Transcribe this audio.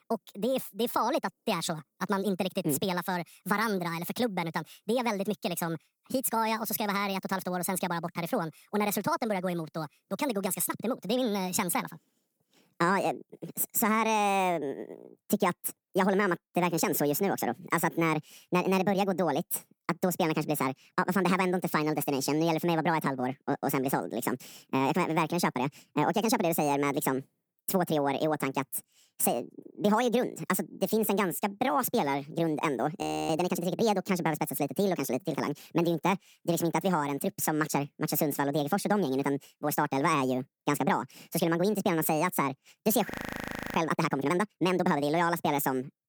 Och det är, det är farligt att det är så. Att man inte riktigt mm. spelar för varandra eller för klubben. Utan Det är väldigt mycket, liksom... hit ska jag och så ska jag vara här i ett och ett halvt år och sen ska jag bara bort härifrån. Och när resultaten börjar gå emot, då Då kan det gå ganska snabbt emot. Det är min känsla i alla fall. Ja, så här tycker jag att, jag håller med om att det verkligen känns så just nu också. Då. Alltså att när, när, när det börjar gå dåligt, att då spelarna kanske blir så här, ah, vad fan det här var ändå inte final destination, nu gäller det för mig att vara bra ett halvår och, och sen bli såld. Liksom. Eh, jag kan verkligen köpa det. Eh, och jag kan köpa det du säger med liksom... två, tre år i åtanke att se, vi har ju grund. Alltså, Det finns en ganska bra spelargrund ändå. Eh, den är kanske inte tillräckligt bred och kanske behöver spetsas lite till och kanske lite till talang. Men det är ju inte det är liksom inte att vi har en trupp som matchar, matchar Sundsvall och Degerfors och de gängen, utan vår startelva är ju ganska bra. Så skulle man gå in till spelarna och säga att så här, du ser själv att det här kommer kunna vända, men då behöver vi lojala spelare som